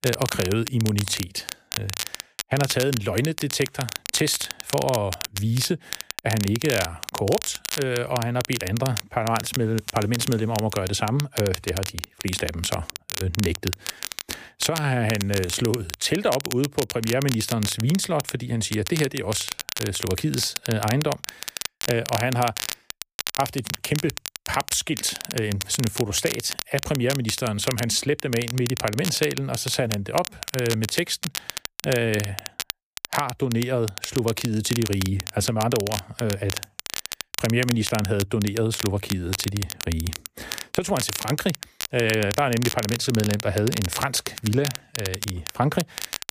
og krævede immunitet. Øh, han har taget en løgnedetektor-test for at vise, at han ikke er korrupt, øh, og han har bedt andre parlamentsmedlemmer, parlamentsmedlemmer om at gøre det samme. Øh, det har de fleste af dem så øh, nægtet. Så har han øh, slået telt op ude på premierministerens vinslot, fordi han siger, at det her det er også øh, Slovakiets øh, ejendom. Øh, og han har haft et kæmpe opskilt en sådan en fotostat af premierministeren, som han slæbte med ind midt i parlamentssalen, og så satte han det op med teksten, har doneret Slovakiet til de rige. Altså med andre ord, at premierministeren havde doneret Slovakiet til de rige. Så tog han til Frankrig. Der er nemlig parlamentsmedlem, der havde en fransk villa i Frankrig,